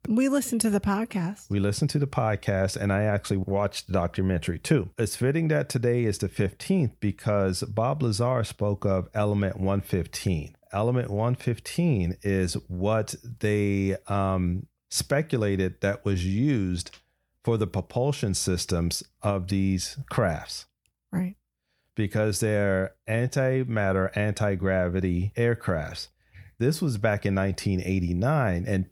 We listened to the podcast. We listened to the podcast and I actually watched the documentary too. It's fitting that today is the 15th because Bob Lazar spoke of Element 115. Element 115 is what they, um, speculated that was used for the propulsion systems of these crafts right because they're antimatter anti-gravity aircrafts this was back in 1989 and